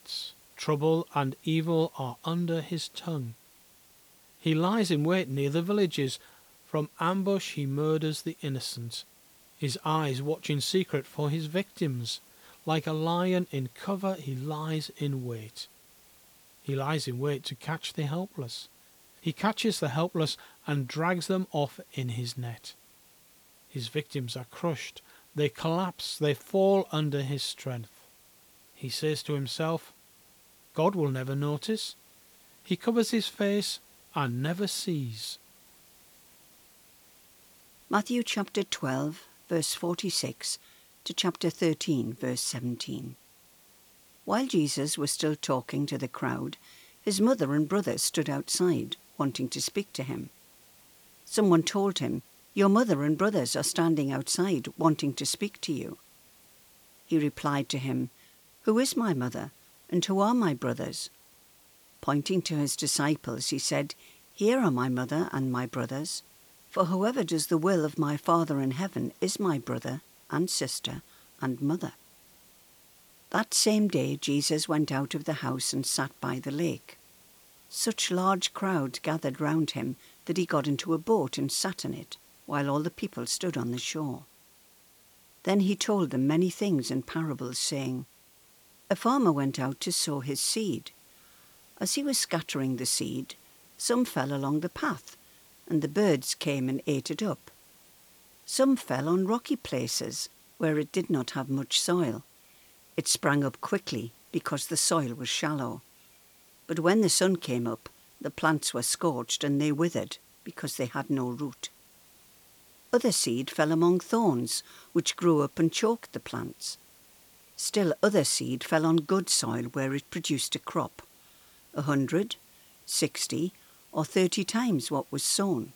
Trouble and evil are under his tongue. He lies in wait near the villages. From ambush he murders the innocent. His eyes watch in secret for his victims. Like a lion in cover he lies in wait. He lies in wait to catch the helpless. He catches the helpless and drags them off in his net. His victims are crushed, they collapse, they fall under his strength. He says to himself, God will never notice. He covers his face and never sees. Matthew chapter 12, verse 46 to chapter 13, verse 17. While Jesus was still talking to the crowd, his mother and brother stood outside, wanting to speak to him. Someone told him, your mother and brothers are standing outside, wanting to speak to you. He replied to him, Who is my mother, and who are my brothers? Pointing to his disciples, he said, Here are my mother and my brothers, for whoever does the will of my Father in heaven is my brother and sister and mother. That same day, Jesus went out of the house and sat by the lake. Such large crowds gathered round him that he got into a boat and sat in it while all the people stood on the shore then he told them many things in parables saying a farmer went out to sow his seed as he was scattering the seed some fell along the path and the birds came and ate it up some fell on rocky places where it did not have much soil it sprang up quickly because the soil was shallow but when the sun came up the plants were scorched and they withered because they had no root other seed fell among thorns, which grew up and choked the plants. Still other seed fell on good soil where it produced a crop, a hundred, sixty, or thirty times what was sown.